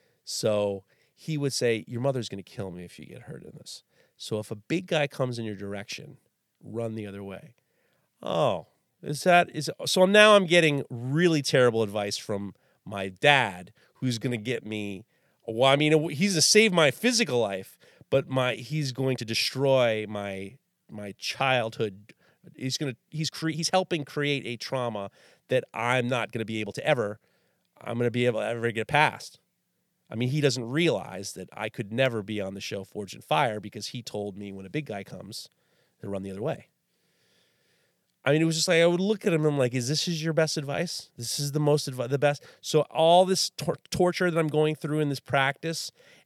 So he would say, "Your mother's gonna kill me if you get hurt in this. So if a big guy comes in your direction, run the other way." Oh, is that is? So now I'm getting really terrible advice from my dad, who's gonna get me. Well, I mean, he's to save my physical life, but my he's going to destroy my my childhood. He's gonna he's cre- he's helping create a trauma that I'm not gonna be able to ever. I'm gonna be able to ever get past. I mean, he doesn't realize that I could never be on the show Forge and Fire because he told me when a big guy comes, to run the other way. I mean, it was just like I would look at him. I'm like, "Is this is your best advice? This is the most advice, the best." So all this tor- torture that I'm going through in this practice,